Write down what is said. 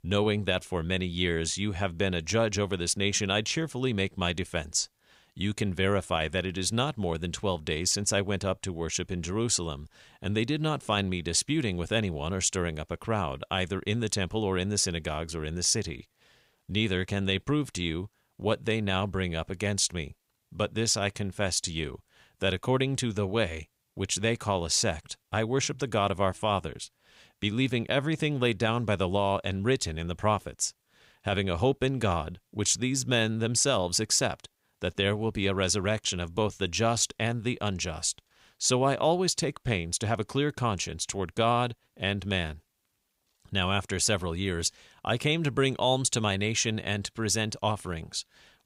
"Knowing that for many years you have been a judge over this nation, I cheerfully make my defense. You can verify that it is not more than twelve days since I went up to worship in Jerusalem, and they did not find me disputing with anyone or stirring up a crowd, either in the temple or in the synagogues or in the city. Neither can they prove to you what they now bring up against me. But this I confess to you, that according to the way, which they call a sect, I worship the God of our fathers, believing everything laid down by the law and written in the prophets, having a hope in God, which these men themselves accept. That there will be a resurrection of both the just and the unjust. So I always take pains to have a clear conscience toward God and man. Now, after several years, I came to bring alms to my nation and to present offerings.